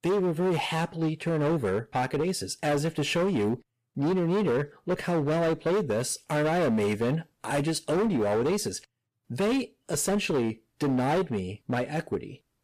they will very happily turn over pocket aces as if to show you, neener neener, look how well I played this. Aren't I a maven? I just owned you all with aces. They essentially denied me my equity.